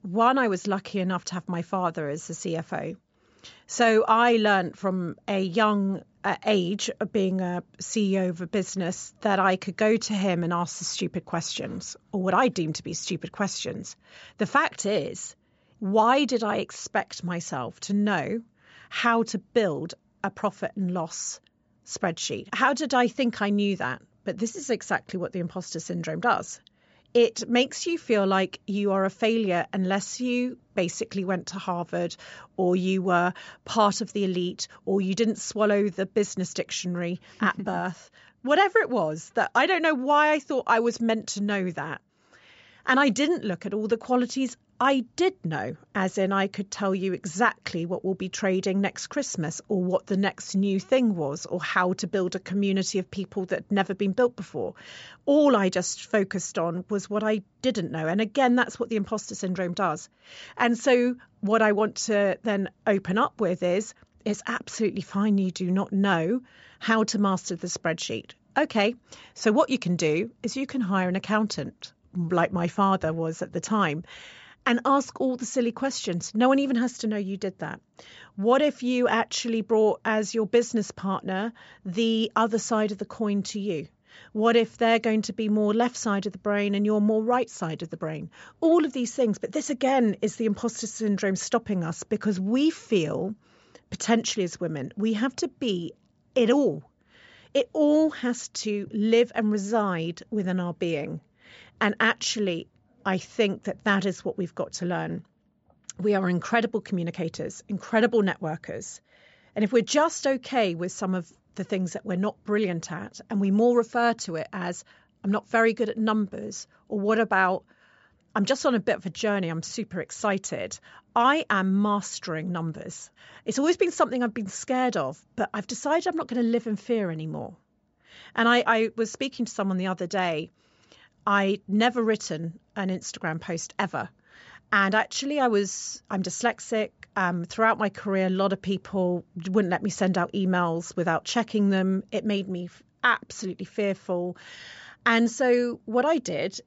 One, I was lucky enough to have my father as the CFO. So I learned from a young uh, age of being a CEO of a business that I could go to him and ask the stupid questions or what I deem to be stupid questions. The fact is, why did I expect myself to know? how to build a profit and loss spreadsheet how did i think i knew that but this is exactly what the imposter syndrome does it makes you feel like you are a failure unless you basically went to harvard or you were part of the elite or you didn't swallow the business dictionary at birth whatever it was that i don't know why i thought i was meant to know that and i didn't look at all the qualities i did know, as in i could tell you exactly what we'll be trading next christmas or what the next new thing was or how to build a community of people that had never been built before. all i just focused on was what i didn't know. and again, that's what the imposter syndrome does. and so what i want to then open up with is it's absolutely fine you do not know how to master the spreadsheet. okay. so what you can do is you can hire an accountant like my father was at the time. And ask all the silly questions. No one even has to know you did that. What if you actually brought, as your business partner, the other side of the coin to you? What if they're going to be more left side of the brain and you're more right side of the brain? All of these things. But this again is the imposter syndrome stopping us because we feel, potentially as women, we have to be it all. It all has to live and reside within our being and actually. I think that that is what we've got to learn. We are incredible communicators, incredible networkers. And if we're just okay with some of the things that we're not brilliant at, and we more refer to it as, I'm not very good at numbers, or what about, I'm just on a bit of a journey, I'm super excited. I am mastering numbers. It's always been something I've been scared of, but I've decided I'm not going to live in fear anymore. And I, I was speaking to someone the other day. I'd never written an Instagram post ever. And actually I was I'm dyslexic. Um, throughout my career a lot of people wouldn't let me send out emails without checking them. It made me f- absolutely fearful. And so what I did